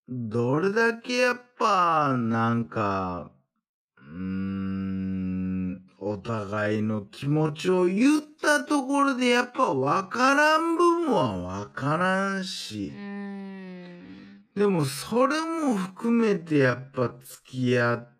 どれだけやっぱなんかうんお互いの気持ちを言ったところでやっぱ分からん部分は分からんし、うん、でもそれも含めてやっぱ付き合